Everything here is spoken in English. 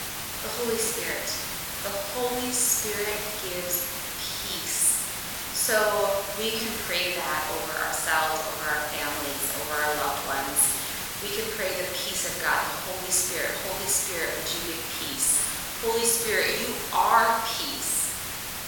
The Holy Spirit. The Holy Spirit gives peace. So, we can pray that over ourselves, over our families, over our loved ones. We can pray the peace of God, the Holy Spirit. Holy Spirit, would you give peace? Holy Spirit, you are peace.